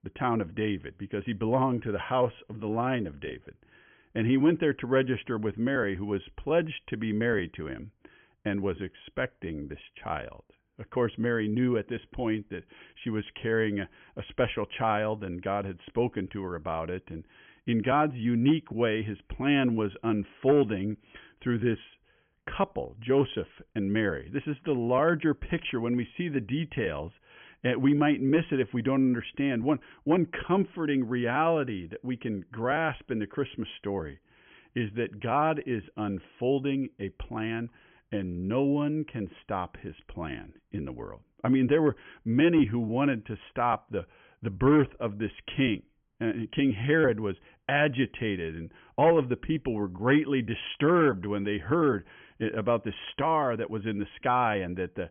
the town of David, because he belonged to the house of the line of David. And he went there to register with Mary, who was pledged to be married to him and was expecting this child. Of course, Mary knew at this point that she was carrying a, a special child and God had spoken to her about it. And in God's unique way, his plan was unfolding through this. Couple, Joseph and Mary. This is the larger picture. When we see the details, we might miss it if we don't understand. One, one comforting reality that we can grasp in the Christmas story is that God is unfolding a plan and no one can stop his plan in the world. I mean, there were many who wanted to stop the, the birth of this king. And king Herod was agitated, and all of the people were greatly disturbed when they heard about this star that was in the sky, and that the